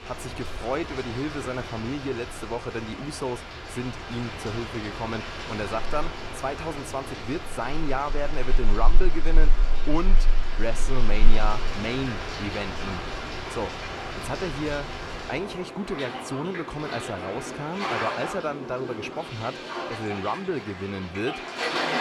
hat sich gefreut über die Hilfe seiner Familie letzte Woche, denn die USOs sind ihm zur Hilfe gekommen. Und er sagt dann, 2020 wird sein Jahr werden, er wird den Rumble gewinnen und WrestleMania Main Eventen. So, jetzt hat er hier eigentlich recht gute Reaktionen bekommen, als er rauskam, aber als er dann darüber gesprochen hat, dass er den Rumble gewinnen wird,